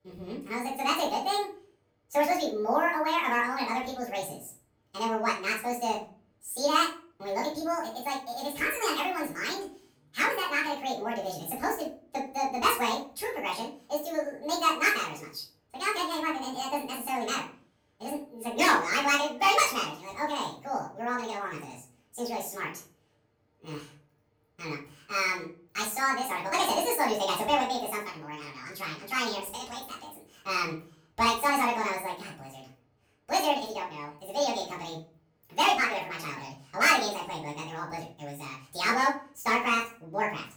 mm hmm, and I was like, so that's a good thing. So we're supposed to be more aware of our own and other people's races, and then we're what not supposed to see that when we look at people. It, it's like if it's constantly on everyone's mind. How is that not going to create more division? It's supposed to. The, the the best way, true progression, is to make that not matter as much. It's like, oh, okay, yeah, you're black, and and that doesn't necessarily matter. It doesn't. It's like, no, I'm black, and it very much matters. And you're like, okay, cool, we're all going to get along after this. Seems really smart. Eh, I don't know. Um, I saw this article. Like I said, this is a slow news day, guys. So bear with me if this sounds fucking boring. I don't know. I'm trying. I'm trying here. I'm spinning plates, tap dancing. Um, but I saw this article, and I was like, "God, Blizzard! Blizzard!" If you don't know, is a video game company very popular from my childhood. A lot of the games I played were like that. They were all Blizzard. It was uh, Diablo, StarCraft, Warcraft.